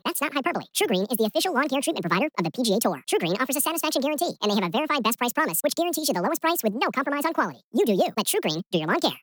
That's not hyperbole. True green is the official lawn care treatment provider of the PGA Tour. True green offers a satisfaction guarantee, and they have a verified best price promise, which guarantees you the lowest price with no compromise on quality. You do you. Let TrueGreen do your lawn care.